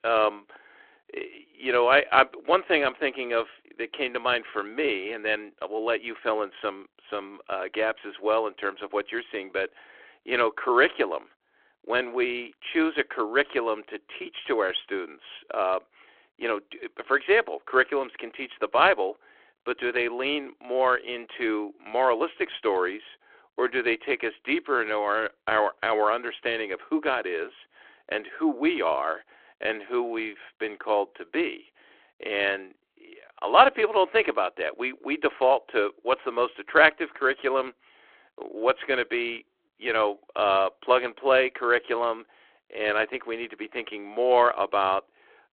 Um, you know, I, I, one thing I'm thinking of that came to mind for me, and then I will let you fill in some some uh, gaps as well in terms of what you're seeing. But, you know, curriculum. When we choose a curriculum to teach to our students, uh, you know, for example, curriculums can teach the Bible, but do they lean more into moralistic stories, or do they take us deeper into our our, our understanding of who God is and who we are? And who we've been called to be, and a lot of people don't think about that. We we default to what's the most attractive curriculum, what's going to be you know uh, plug and play curriculum, and I think we need to be thinking more about